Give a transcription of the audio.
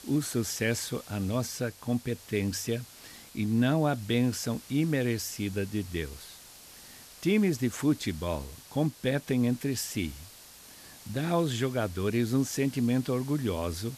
o sucesso à nossa competência e não à bênção imerecida de Deus. Times de futebol competem entre si. Dá aos jogadores um sentimento orgulhoso